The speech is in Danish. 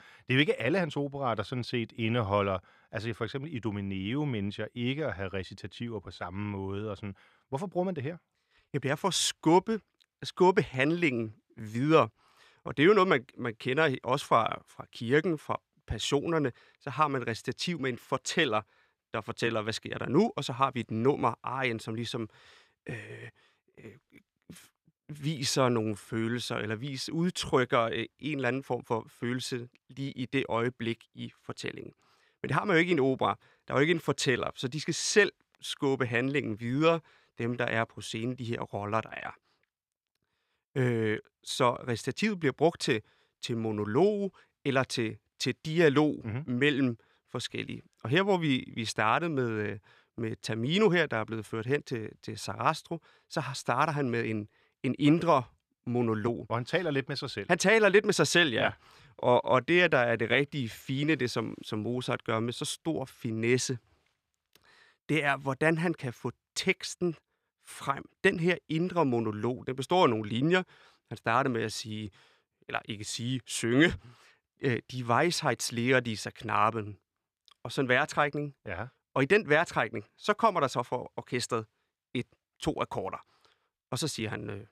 Det er jo ikke alle hans operaer, der sådan set indeholder, altså for eksempel i Domineo, mens jeg ikke at have recitativer på samme måde. Og sådan. Hvorfor bruger man det her? Jamen, det er for at skubbe, at skubbe handlingen videre. Og det er jo noget, man, man kender også fra, fra kirken, fra personerne. Så har man recitativ med en fortæller, der fortæller, hvad sker der nu, og så har vi et nummer, Arjen, som ligesom øh, øh, viser nogle følelser, eller vis, udtrykker øh, en eller anden form for følelse lige i det øjeblik i fortællingen. Men det har man jo ikke i en opera, der er jo ikke en fortæller, så de skal selv skubbe handlingen videre, dem, der er på scenen, de her roller, der er. Øh, så restativet bliver brugt til, til monolog, eller til, til dialog mm-hmm. mellem forskellige. Og her, hvor vi, vi startede med, med Tamino her, der er blevet ført hen til, til Sarastro, så starter han med en, en indre monolog. Og han taler lidt med sig selv. Han taler lidt med sig selv, ja. ja. Og, og det, der er det rigtig fine, det som, som Mozart gør med så stor finesse, det er, hvordan han kan få teksten frem. Den her indre monolog, den består af nogle linjer. Han starter med at sige, eller ikke sige, synge. Mm-hmm. De weisheitslærer, de er så knappen. Og så en værtrækning. Ja. Og i den værtrækning, så kommer der så fra orkestret et, to akkorder. Og så siger han: